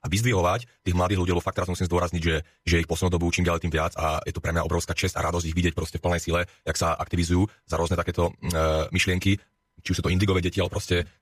a vyzdvihovať, tých mladých ľudí, lebo fakt teraz musím zdôrazniť, že že ich poslednú dobu čím ďalej tým viac a je to pre mňa obrovská čest a radosť ich vidieť proste v plnej síle, jak sa aktivizujú za rôzne takéto uh, myšlienky, či už sú to indigové deti, alebo proste